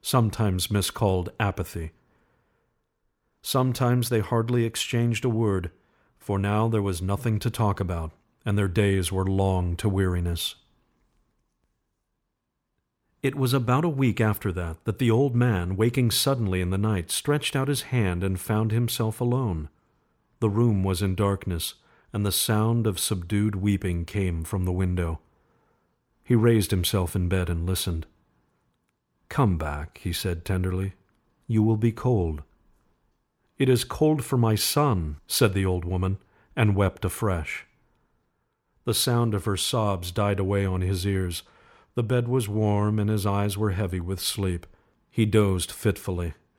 sometimes miscalled apathy sometimes they hardly exchanged a word for now there was nothing to talk about and their days were long to weariness it was about a week after that that the old man waking suddenly in the night stretched out his hand and found himself alone the room was in darkness and the sound of subdued weeping came from the window. He raised himself in bed and listened. Come back, he said tenderly. You will be cold. It is cold for my son, said the old woman, and wept afresh. The sound of her sobs died away on his ears. The bed was warm, and his eyes were heavy with sleep. He dozed fitfully,